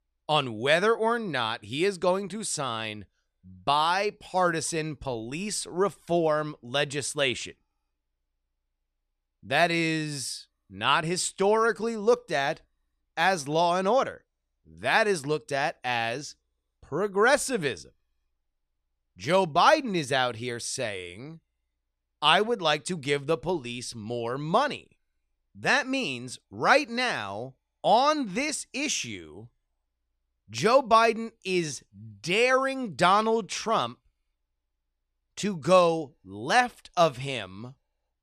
on whether or not he is going to sign bipartisan police reform legislation that is not historically looked at. As law and order. That is looked at as progressivism. Joe Biden is out here saying, I would like to give the police more money. That means right now, on this issue, Joe Biden is daring Donald Trump to go left of him